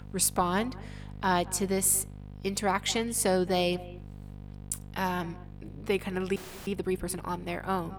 respond uh, to this interaction, so they. Um, they kind of leave the bereaved person on their own.